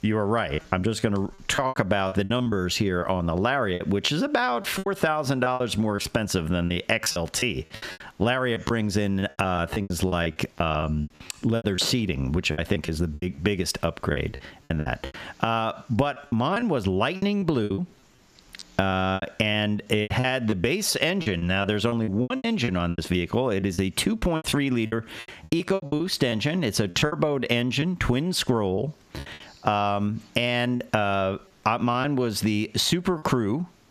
You are right. I'm just going to talk about the numbers here on the Lariat, which is about four thousand dollars more expensive than the XLT. Lariat brings in uh, things like um, leather seating, which I think is the big biggest upgrade. And that. Uh, but mine was lightning blue uh, and it had the base engine. Now, there's only one engine on this vehicle. It is a 2.3 liter EcoBoost engine. It's a turboed engine, twin scroll. Um, and uh, mine was the Super Crew,